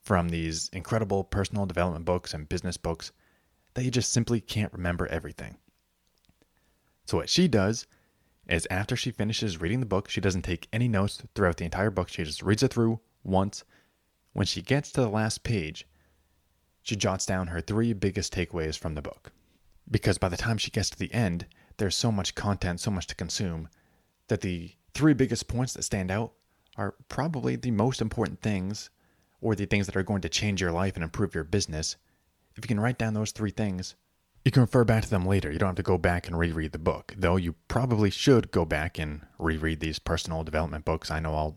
from these incredible personal development books and business books that you just simply can't remember everything. So, what she does is, after she finishes reading the book, she doesn't take any notes throughout the entire book. She just reads it through once. When she gets to the last page, she jots down her three biggest takeaways from the book because by the time she gets to the end there's so much content so much to consume that the three biggest points that stand out are probably the most important things or the things that are going to change your life and improve your business if you can write down those three things. you can refer back to them later you don't have to go back and reread the book though you probably should go back and reread these personal development books i know i'll